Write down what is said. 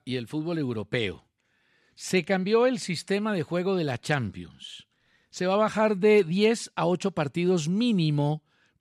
y el fútbol europeo. Se cambió el sistema de juego de la Champions. Se va a bajar de 10 a 8 partidos mínimo